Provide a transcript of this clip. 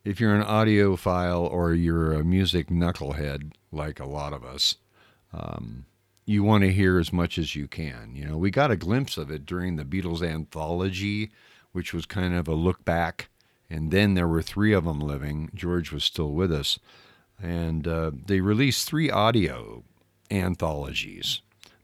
if you're an audiophile or you're a music knucklehead like a lot of us um, you want to hear as much as you can you know we got a glimpse of it during the beatles anthology which was kind of a look back and then there were three of them living george was still with us and uh, they released three audio anthologies